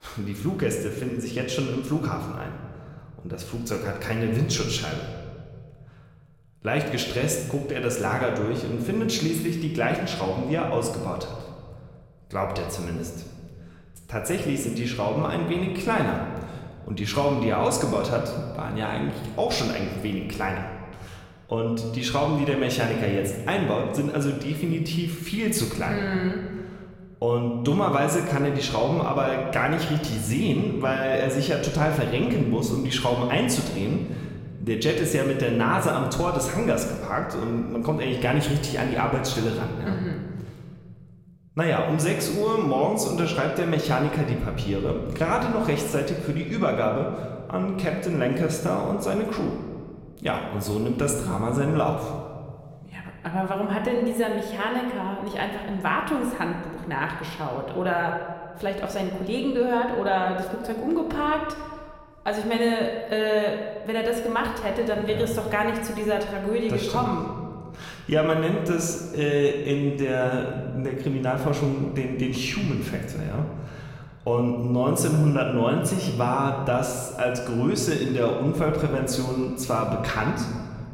Die Fluggäste finden sich jetzt schon im Flughafen ein. Und das Flugzeug hat keine Windschutzscheibe. Leicht gestresst guckt er das Lager durch und findet schließlich die gleichen Schrauben, die er ausgebaut hat. Glaubt er zumindest. Tatsächlich sind die Schrauben ein wenig kleiner. Und die Schrauben, die er ausgebaut hat, waren ja eigentlich auch schon ein wenig kleiner. Und die Schrauben, die der Mechaniker jetzt einbaut, sind also definitiv viel zu klein. Mhm. Und dummerweise kann er die Schrauben aber gar nicht richtig sehen, weil er sich ja total verrenken muss, um die Schrauben einzudrehen. Der Jet ist ja mit der Nase am Tor des Hangars geparkt und man kommt eigentlich gar nicht richtig an die Arbeitsstelle ran. Ja. Mhm. Naja, um 6 Uhr morgens unterschreibt der Mechaniker die Papiere, gerade noch rechtzeitig für die Übergabe an Captain Lancaster und seine Crew. Ja, und so nimmt das Drama seinen Lauf. Ja, aber warum hat denn dieser Mechaniker nicht einfach im Wartungshandbuch nachgeschaut oder vielleicht auf seinen Kollegen gehört oder das Flugzeug umgeparkt? Also ich meine, äh, wenn er das gemacht hätte, dann wäre ja. es doch gar nicht zu dieser Tragödie das gekommen. Stimmt. Ja, man nennt das äh, in, der, in der Kriminalforschung den, den Human Factor, ja. Und 1990 war das als Größe in der Unfallprävention zwar bekannt,